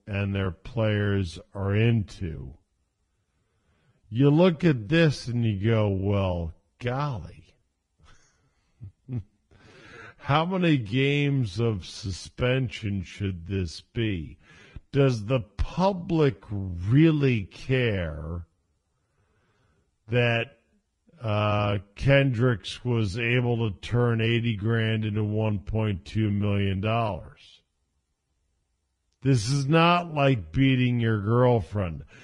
and their players are into, you look at this and you go, well, golly how many games of suspension should this be does the public really care that uh, kendricks was able to turn 80 grand into $1.2 million this is not like beating your girlfriend